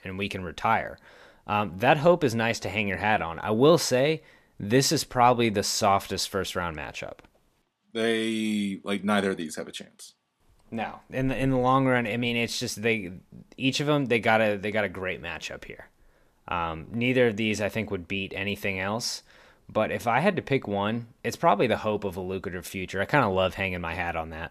and we can retire um, That hope is nice to hang your hat on. I will say this is probably the softest first round matchup they like neither of these have a chance. No, in the in the long run, I mean, it's just they each of them they got a they got a great matchup here. Um, neither of these, I think, would beat anything else. But if I had to pick one, it's probably the hope of a lucrative future. I kind of love hanging my hat on